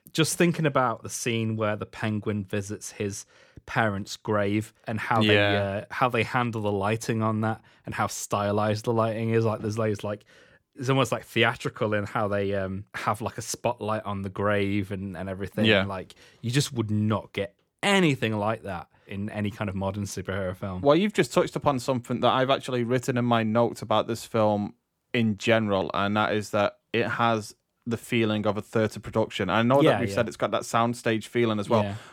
just thinking about the scene where the penguin visits his parents grave and how they yeah. uh, how they handle the lighting on that and how stylized the lighting is like there's those, like it's almost like theatrical in how they um, have like a spotlight on the grave and, and everything yeah. and, like you just would not get anything like that in any kind of modern superhero film. well, you've just touched upon something that i've actually written in my notes about this film in general, and that is that it has the feeling of a theatre production. i know that you yeah, yeah. said it's got that soundstage feeling as well, yeah.